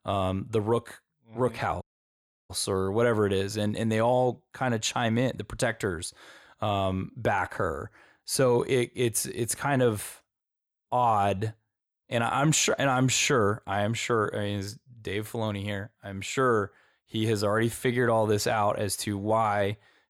um, the Rook, Rook house or whatever it is. And, and they all kind of chime in the protectors um, back her. So it, it's, it's kind of odd and I'm sure, and I'm sure I am sure Is mean, Dave Filoni here, I'm sure he has already figured all this out as to why